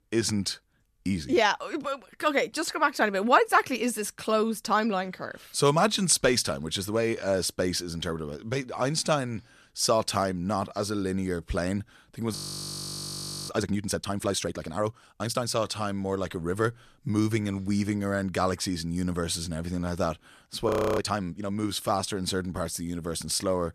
isn't easy. Yeah, okay. Just to go back to that a bit. What exactly is this closed timeline curve? So imagine space time, which is the way uh, space is interpreted. Einstein saw time not as a linear plane. I think it was Isaac Newton said time flies straight like an arrow. Einstein saw time more like a river moving and weaving around galaxies and universes and everything like that that's why time you know moves faster in certain parts of the universe and slower